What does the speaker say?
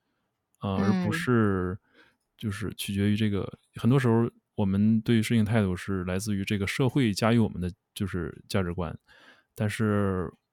，呃，而不是就是取决于这个。嗯、很多时候，我们对于事情态度是来自于这个社会加于我们的就是价值观。但是，